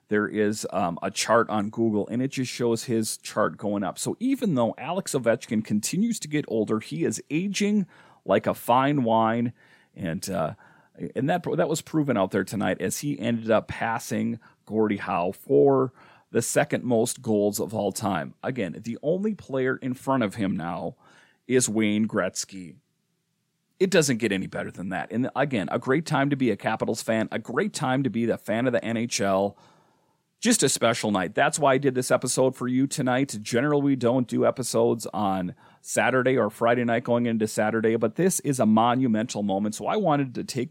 There is um, a chart on Google, and it just shows his chart going up. So even though Alex Ovechkin continues to get older, he is aging like a fine wine, and uh, and that, that was proven out there tonight as he ended up passing Gordy Howe for. The second most goals of all time. Again, the only player in front of him now is Wayne Gretzky. It doesn't get any better than that. And again, a great time to be a Capitals fan, a great time to be the fan of the NHL. Just a special night. That's why I did this episode for you tonight. Generally, we don't do episodes on Saturday or Friday night going into Saturday, but this is a monumental moment. So I wanted to